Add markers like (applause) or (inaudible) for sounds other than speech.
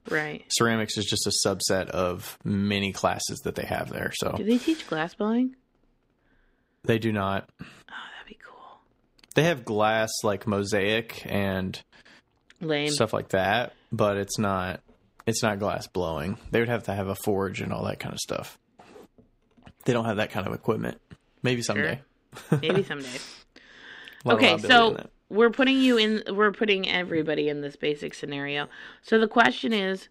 right ceramics is just a subset of many classes that they have there so do they teach glass blowing they do not they have glass like mosaic and Lame. stuff like that, but it's not it's not glass blowing. They would have to have a forge and all that kind of stuff. They don't have that kind of equipment. Maybe someday. Sure. (laughs) Maybe someday. Okay, so we're putting you in we're putting everybody in this basic scenario. So the question is,